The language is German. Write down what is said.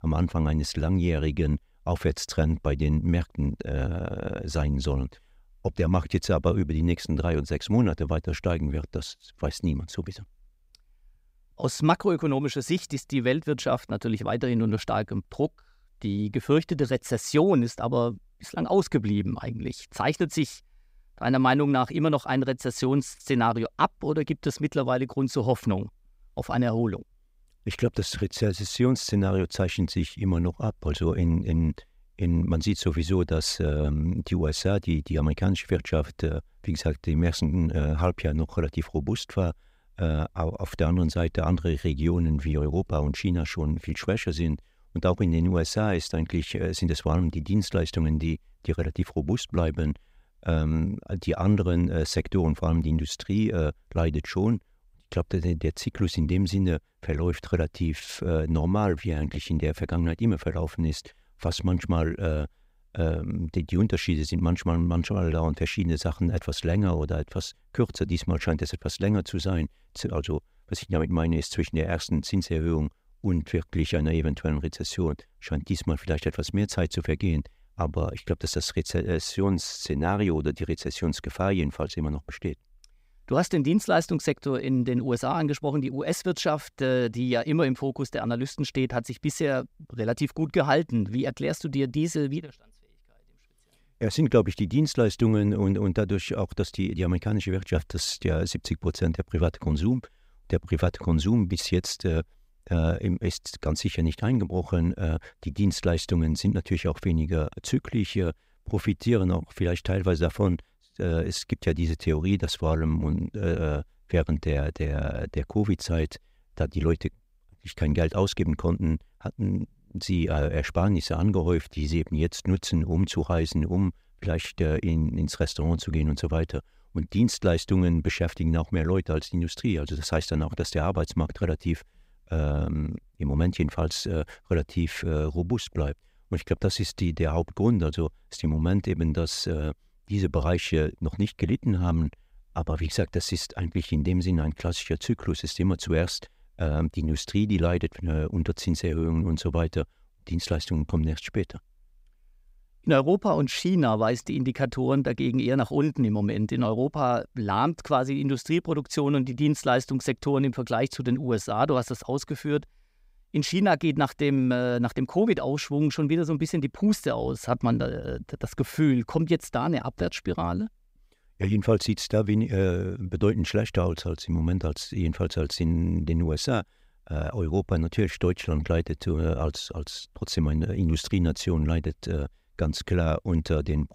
am Anfang eines langjährigen Aufwärtstrends bei den Märkten uh, sein sollen. Ob der Markt jetzt aber über die nächsten drei und sechs Monate weiter steigen wird, das weiß niemand sowieso. Aus makroökonomischer Sicht ist die Weltwirtschaft natürlich weiterhin unter starkem Druck. Die gefürchtete Rezession ist aber bislang ausgeblieben, eigentlich. Zeichnet sich deiner Meinung nach immer noch ein Rezessionsszenario ab oder gibt es mittlerweile Grund zur Hoffnung auf eine Erholung? Ich glaube, das Rezessionsszenario zeichnet sich immer noch ab. Also in, in, in, man sieht sowieso, dass ähm, die USA, die, die amerikanische Wirtschaft, äh, wie gesagt, im ersten äh, Halbjahr noch relativ robust war. Uh, auf der anderen Seite andere Regionen wie Europa und China schon viel schwächer sind. Und auch in den USA ist eigentlich, sind es vor allem die Dienstleistungen, die, die relativ robust bleiben. Uh, die anderen uh, Sektoren, vor allem die Industrie, uh, leidet schon. Ich glaube, der, der Zyklus in dem Sinne verläuft relativ uh, normal, wie er eigentlich in der Vergangenheit immer verlaufen ist, was manchmal... Uh, die Unterschiede sind manchmal manchmal da und verschiedene Sachen etwas länger oder etwas kürzer, diesmal scheint es etwas länger zu sein. Also was ich damit meine ist zwischen der ersten Zinserhöhung und wirklich einer eventuellen Rezession scheint diesmal vielleicht etwas mehr Zeit zu vergehen, aber ich glaube, dass das Rezessionsszenario oder die Rezessionsgefahr jedenfalls immer noch besteht. Du hast den Dienstleistungssektor in den USA angesprochen, die US-Wirtschaft, die ja immer im Fokus der Analysten steht, hat sich bisher relativ gut gehalten. Wie erklärst du dir diese Widerstand es sind, glaube ich, die Dienstleistungen und, und dadurch auch, dass die, die amerikanische Wirtschaft das ist ja 70 Prozent der private Konsum, der private Konsum bis jetzt äh, ist ganz sicher nicht eingebrochen. Äh, die Dienstleistungen sind natürlich auch weniger zyklisch, profitieren auch vielleicht teilweise davon. Äh, es gibt ja diese Theorie, dass vor allem und, äh, während der, der, der Covid-Zeit, da die Leute sich kein Geld ausgeben konnten, hatten sie Ersparnisse angehäuft, die sie eben jetzt nutzen, um zu reisen, um vielleicht in, ins Restaurant zu gehen und so weiter. Und Dienstleistungen beschäftigen auch mehr Leute als die Industrie. Also das heißt dann auch, dass der Arbeitsmarkt relativ, ähm, im Moment jedenfalls, äh, relativ äh, robust bleibt. Und ich glaube, das ist die, der Hauptgrund. Also ist im Moment eben, dass äh, diese Bereiche noch nicht gelitten haben. Aber wie gesagt, das ist eigentlich in dem Sinne ein klassischer Zyklus. Es ist immer zuerst... Die Industrie, die leidet unter Zinserhöhungen und so weiter. Dienstleistungen kommen erst später. In Europa und China weist die Indikatoren dagegen eher nach unten im Moment. In Europa lahmt quasi die Industrieproduktion und die Dienstleistungssektoren im Vergleich zu den USA, du hast das ausgeführt. In China geht nach dem, nach dem Covid-Ausschwung schon wieder so ein bisschen die Puste aus, hat man das Gefühl. Kommt jetzt da eine Abwärtsspirale? Ja, jedenfalls sieht es da äh, bedeutend schlechter aus als im Moment, als, jedenfalls als in den USA. Äh, Europa, natürlich, Deutschland leidet äh, als, als trotzdem eine Industrienation, leidet äh, ganz klar unter den